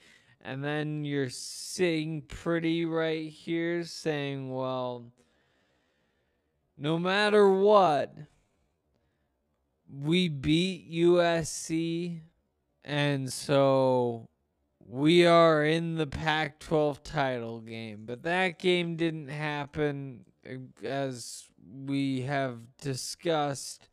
and then you're sitting pretty right here saying, well, no matter what, we beat USC and so we are in the Pac-12 title game. But that game didn't happen as we have discussed